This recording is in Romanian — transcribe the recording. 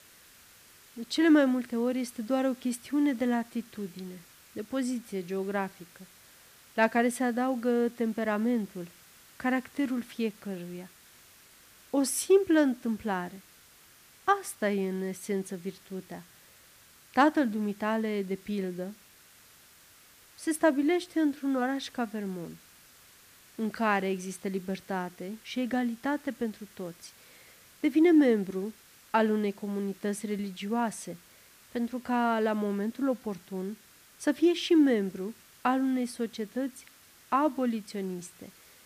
de cele mai multe ori este doar o chestiune de latitudine, de poziție geografică, la care se adaugă temperamentul, caracterul fiecăruia. O simplă întâmplare. Asta e în esență virtutea. Tatăl Dumitale, de pildă, se stabilește într-un oraș cavermon, în care există libertate și egalitate pentru toți. Devine membru al unei comunități religioase, pentru ca, la momentul oportun, să fie și membru al unei societăți aboliționiste.